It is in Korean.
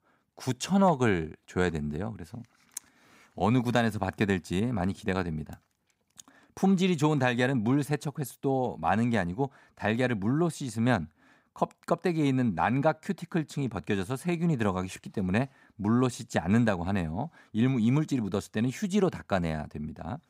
9천억을 줘야 된대요. 그래서 어느 구단에서 받게 될지 많이 기대가 됩니다. 품질이 좋은 달걀은 물 세척 횟수도 많은 게 아니고 달걀을 물로 씻으면 껍, 껍데기에 있는 난각 큐티클층이 벗겨져서 세균이 들어가기 쉽기 때문에 물로 씻지 않는다고 하네요. 이물질이 묻었을 때는 휴지로 닦아내야 됩니다.